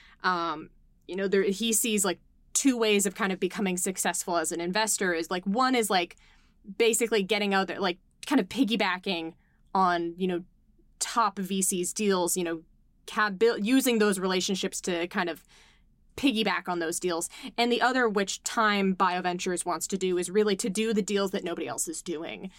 you know there, he sees like two ways of kind of becoming successful as an investor. Is like one is like basically getting out there, like kind of piggybacking on you know top VCs deals. You know, cab, bi- using those relationships to kind of piggyback on those deals and the other which time BioVentures wants to do is really to do the deals that nobody else is doing